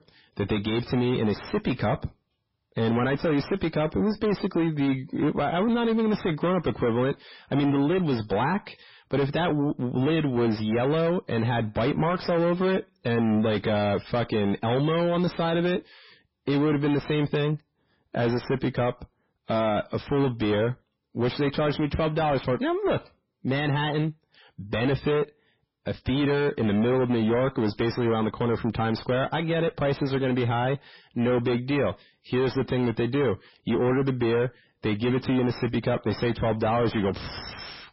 that they gave to me in a sippy cup and when I tell you sippy cup it was basically the it, I'm not even going to say grown up equivalent I mean the lid was black but if that w- lid was yellow and had bite marks all over it and like a uh, fucking Elmo on the side of it. It would have been the same thing as a sippy cup, a uh, full of beer, which they charged me $12 for. Now, look, Manhattan, benefit, a theater in the middle of New York. It was basically around the corner from Times Square. I get it. Prices are going to be high. No big deal. Here's the thing that they do you order the beer, they give it to you in a sippy cup, they say $12. You go,